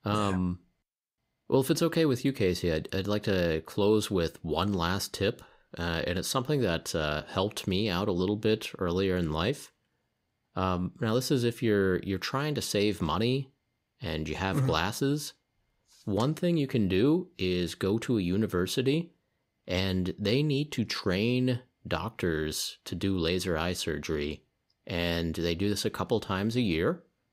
Um, yeah. Well, if it's okay with you, Casey, I'd, I'd like to close with one last tip, uh, and it's something that uh, helped me out a little bit earlier in life. Um, now, this is if you're you're trying to save money, and you have glasses. Mm-hmm. One thing you can do is go to a university and they need to train doctors to do laser eye surgery and they do this a couple times a year